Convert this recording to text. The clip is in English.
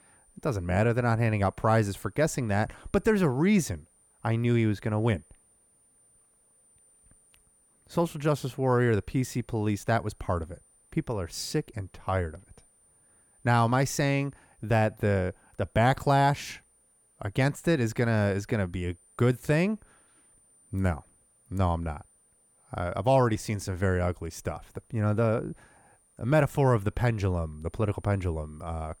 It doesn't matter they're not handing out prizes for guessing that. But there's a reason I knew he was going to win. Social justice warrior, the PC.. police, that was part of it. People are sick and tired of it. Now, am I saying that the, the backlash against it is going gonna, is gonna to be a good thing? No, no, I'm not. I, I've already seen some very ugly stuff. The, you know, the, the metaphor of the pendulum, the political pendulum, uh,